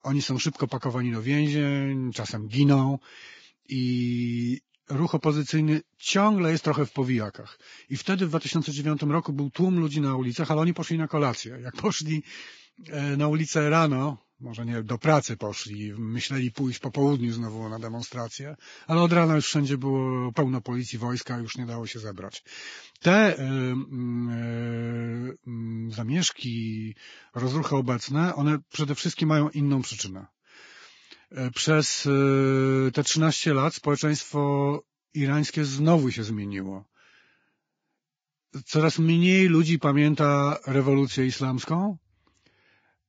Oni są szybko pakowani do więzień, czasem giną i... Ruch opozycyjny ciągle jest trochę w powijakach. I wtedy w 2009 roku był tłum ludzi na ulicach, ale oni poszli na kolację. Jak poszli na ulicę rano, może nie do pracy poszli, myśleli pójść po południu znowu na demonstrację, ale od rana już wszędzie było pełno policji, wojska, już nie dało się zebrać. Te zamieszki, rozruchy obecne, one przede wszystkim mają inną przyczynę. Przez te 13 lat społeczeństwo irańskie znowu się zmieniło. Coraz mniej ludzi pamięta rewolucję islamską,